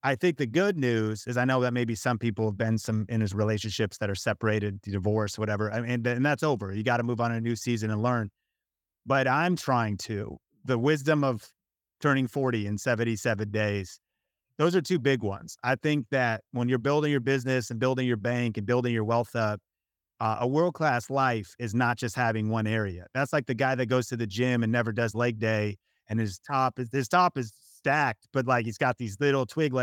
I think the good news is I know that maybe some people have been some in his relationships that are separated, divorced, whatever, I mean, and that's over. You got to move on to a new season and learn. But I'm trying to the wisdom of turning 40 in 77 days. Those are two big ones. I think that when you're building your business and building your bank and building your wealth up, uh, a world class life is not just having one area. That's like the guy that goes to the gym and never does leg day and his top is his top is stacked but like he's got these little twig